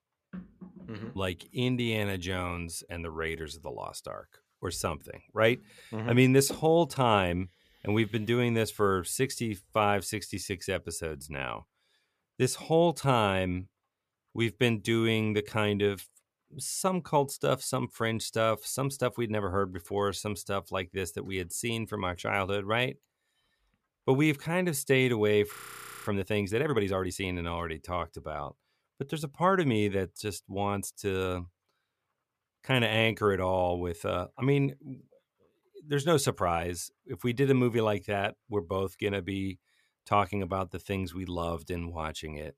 like Indiana Jones and the Raiders of the Lost Ark or something, right? Mm-hmm. I mean, this whole time, and we've been doing this for 65, 66 episodes now, this whole time we've been doing the kind of some cult stuff, some fringe stuff, some stuff we'd never heard before, some stuff like this that we had seen from our childhood, right? but we've kind of stayed away from the things that everybody's already seen and already talked about. but there's a part of me that just wants to kind of anchor it all with, uh, i mean, there's no surprise. if we did a movie like that, we're both going to be talking about the things we loved in watching it.